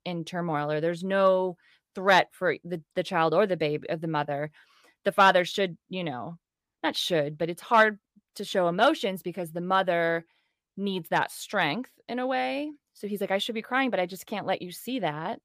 in turmoil or there's no threat for the, the child or the baby of the mother, the father should, you know, not should, but it's hard to show emotions because the mother Needs that strength in a way, so he's like, "I should be crying, but I just can't let you see that."